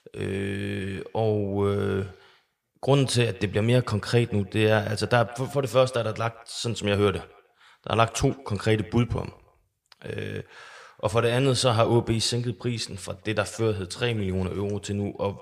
Øh, og... Øh Grunden til, at det bliver mere konkret nu, det er, altså der for det første er der lagt, sådan som jeg hørte, der er lagt to konkrete bud på dem. Øh, og for det andet, så har UAB sænket prisen fra det, der før hed 3 millioner euro til nu, og,